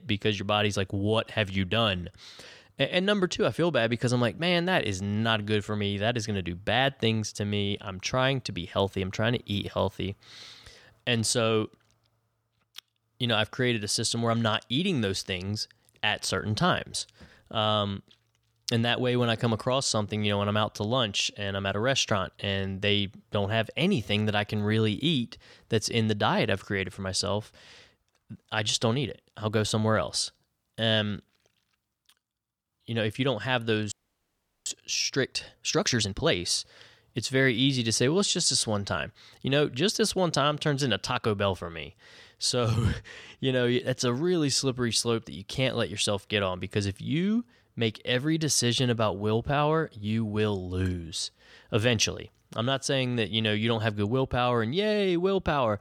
because your body's like, what have you done? And, and number two, I feel bad because I'm like, man, that is not good for me. That is going to do bad things to me. I'm trying to be healthy, I'm trying to eat healthy. And so, you know, I've created a system where I'm not eating those things at certain times. Um, and that way when i come across something you know when i'm out to lunch and i'm at a restaurant and they don't have anything that i can really eat that's in the diet i've created for myself i just don't eat it i'll go somewhere else and um, you know if you don't have those strict structures in place it's very easy to say well it's just this one time you know just this one time turns into taco bell for me so you know it's a really slippery slope that you can't let yourself get on because if you make every decision about willpower you will lose eventually i'm not saying that you know you don't have good willpower and yay willpower